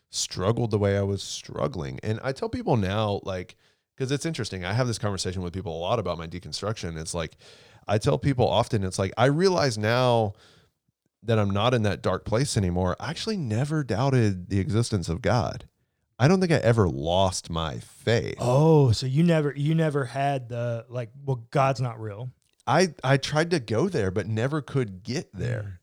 struggled the way I was struggling. And I tell people now, like, because it's interesting. I have this conversation with people a lot about my deconstruction. It's like I tell people often it's like I realize now that I'm not in that dark place anymore. I actually never doubted the existence of God. I don't think I ever lost my faith. Oh, so you never you never had the like well God's not real. I I tried to go there but never could get there